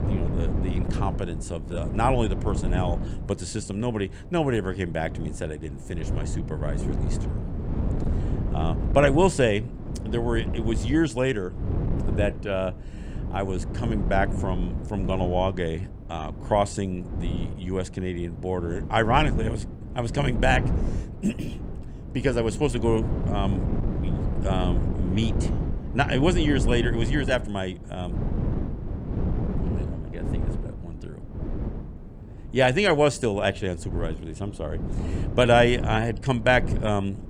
you know, the the incompetence of the not only the personnel but the system. Nobody nobody ever came back to me and said I didn't finish my supervised release term. Uh, but I will say there were. It was years later that uh, I was coming back from from Gunawage, uh, crossing the U.S. Canadian border. Ironically, I was I was coming back because I was supposed to go um, um, meet. Not it wasn't years later. It was years after my. Um, oh my god! I think this went through. Yeah, I think I was still actually on supervised release. I'm sorry, but I I had come back. Um,